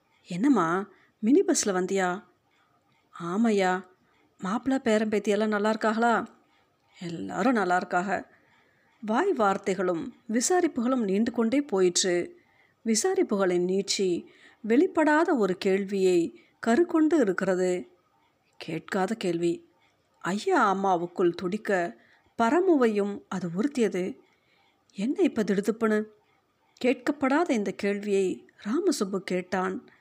என்னம்மா மினி பஸ்ஸில் வந்தியா ஆமையா மாப்பிளா பேரம் பேத்தியெல்லாம் நல்லா இருக்காங்களா எல்லாரும் நல்லா இருக்காக வாய் வார்த்தைகளும் விசாரிப்புகளும் நீண்டு கொண்டே போயிற்று விசாரிப்புகளின் நீட்சி வெளிப்படாத ஒரு கேள்வியை கரு இருக்கிறது கேட்காத கேள்வி ஐயா அம்மாவுக்குள் துடிக்க பரமுவையும் அது உறுத்தியது என்ன இப்போ திடுத்துப்பனு கேட்கப்படாத இந்த கேள்வியை ராமசுப்பு